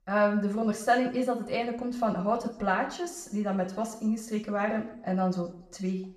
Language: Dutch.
Um, de veronderstelling is dat het eigenlijk komt van houten plaatjes, die dan met was ingestreken waren en dan zo twee.